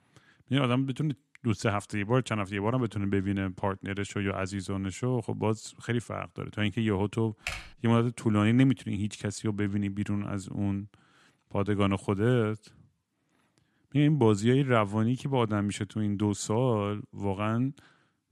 این آدم بتونه دو سه هفته یه بار چند هفته یه بار هم بتونه ببینه پارتنرشو یا عزیزانشو رو خب باز خیلی فرق داره تا اینکه یه تو یه مدت طولانی نمیتونی هیچ کسی رو ببینی بیرون از اون پادگان خودت این بازی های روانی که با آدم میشه تو این دو سال واقعا